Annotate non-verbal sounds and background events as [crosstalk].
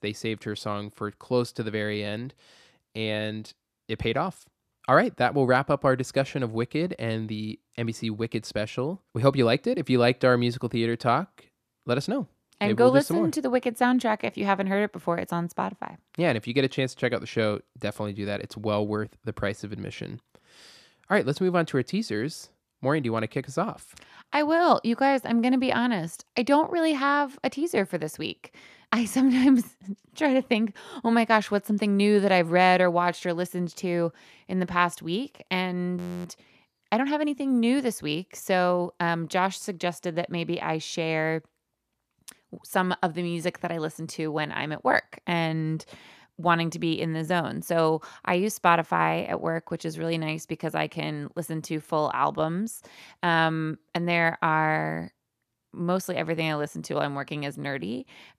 They saved her song for close to the very end and it paid off. All right, that will wrap up our discussion of Wicked and the NBC Wicked special. We hope you liked it. If you liked our musical theater talk, let us know. And maybe go we'll listen to the Wicked Soundtrack if you haven't heard it before. It's on Spotify. Yeah. And if you get a chance to check out the show, definitely do that. It's well worth the price of admission. All right. Let's move on to our teasers. Maureen, do you want to kick us off? I will. You guys, I'm going to be honest. I don't really have a teaser for this week. I sometimes [laughs] try to think, oh my gosh, what's something new that I've read or watched or listened to in the past week? And I don't have anything new this week. So um, Josh suggested that maybe I share some of the music that i listen to when i'm at work and wanting to be in the zone. so i use spotify at work which is really nice because i can listen to full albums. um and there are mostly everything i listen to while i'm working is nerdy.